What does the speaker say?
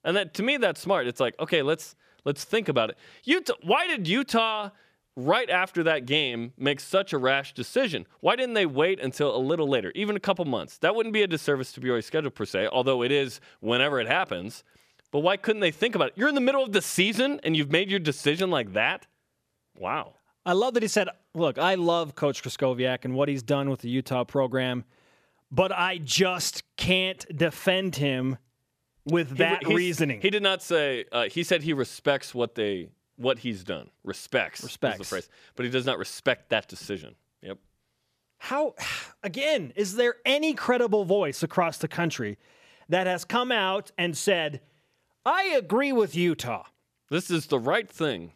And that to me, that's smart. It's like okay, let's let's think about it. Utah. Why did Utah? Right after that game makes such a rash decision. Why didn't they wait until a little later, even a couple months? That wouldn't be a disservice to be already scheduled per se, although it is whenever it happens. But why couldn't they think about it? You're in the middle of the season and you've made your decision like that? Wow. I love that he said, Look, I love Coach Kraskovia and what he's done with the Utah program, but I just can't defend him with that he, reasoning. He, he did not say uh, he said he respects what they what he's done respects. Respect. But he does not respect that decision. Yep. How? Again, is there any credible voice across the country that has come out and said, "I agree with Utah"? This is the right thing.